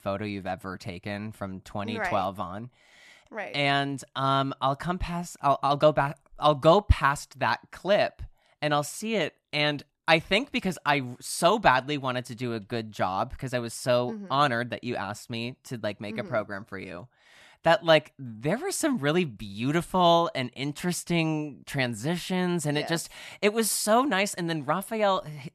photo you've ever taken from 2012 right. on, right? And um, I'll come past, I'll I'll go back, I'll go past that clip, and I'll see it, and I think because I so badly wanted to do a good job because I was so mm-hmm. honored that you asked me to like make mm-hmm. a program for you. That like there were some really beautiful and interesting transitions, and yes. it just it was so nice. And then Raphael